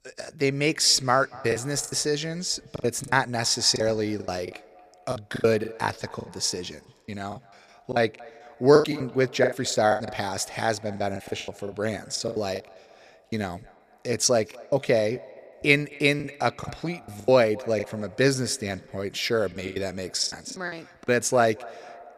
uh, they make smart business decisions, but it's not necessarily like a good ethical decision. You know, like working with Jeffree Star in the past has been beneficial for brands. So, like, you know, it's like okay. In in a complete void, like from a business standpoint, sure, maybe that makes sense. Right. But it's like,